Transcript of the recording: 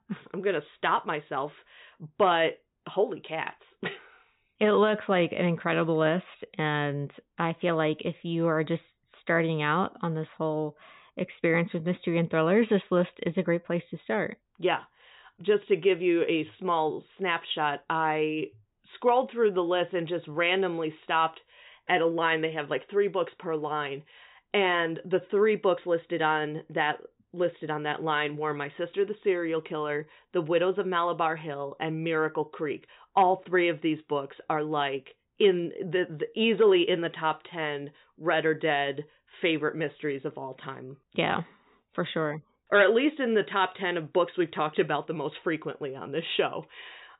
I'm going to stop myself, but holy cats. it looks like an incredible list and I feel like if you are just starting out on this whole experience with mystery and thrillers, this list is a great place to start. Yeah. Just to give you a small snapshot, I scrolled through the list and just randomly stopped at a line. They have like three books per line, and the three books listed on that listed on that line were "My Sister the Serial Killer," "The Widows of Malabar Hill," and "Miracle Creek." All three of these books are like in the, the easily in the top ten read or dead favorite mysteries of all time. Yeah, for sure. Or at least in the top ten of books we've talked about the most frequently on this show,